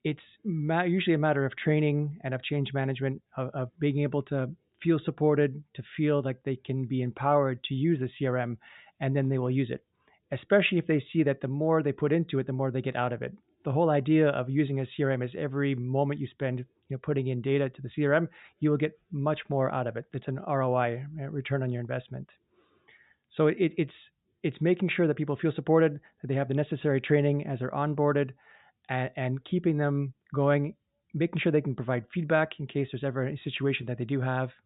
It's ma- usually a matter of training and of change management of, of being able to. Feel supported, to feel like they can be empowered to use the CRM, and then they will use it, especially if they see that the more they put into it, the more they get out of it. The whole idea of using a CRM is every moment you spend you know, putting in data to the CRM, you will get much more out of it. It's an ROI, return on your investment. So it, it's, it's making sure that people feel supported, that they have the necessary training as they're onboarded, and, and keeping them going making sure they can provide feedback in case there's ever a situation that they do have